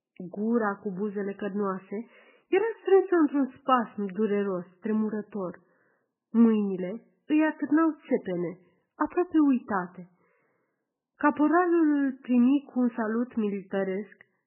Gura cu buzele cărnoase era strânsă într-un spasm dureros, tremurător. Mâinile îi atârnau țepene, aproape uitate. Caporalul îl primi cu un salut militaresc,